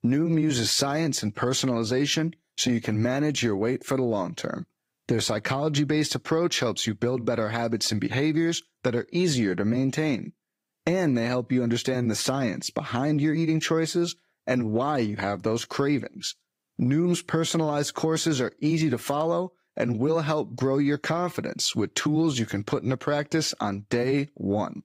Noom uses science and personalization so you can manage your weight for the long term. Their psychology based approach helps you build better habits and behaviors that are easier to maintain. And they help you understand the science behind your eating choices and why you have those cravings. Noom's personalized courses are easy to follow and will help grow your confidence with tools you can put into practice on day one.